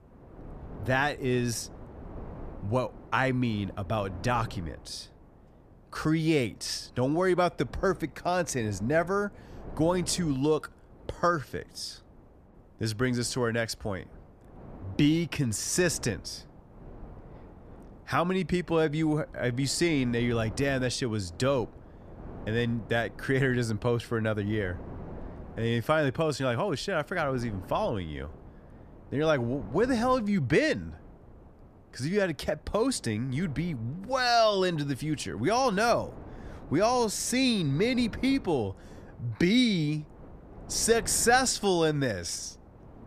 That is what I mean about documents. Create. Don't worry about the perfect content. Is never going to look perfect. This brings us to our next point: be consistent. How many people have you have you seen that you're like, damn, that shit was dope, and then that creator doesn't post for another year, and then you finally post, and you're like, holy shit, I forgot I was even following you. Then you're like, where the hell have you been? Because if you had to kept posting, you'd be well into the future. We all know. We all seen many people be successful in this.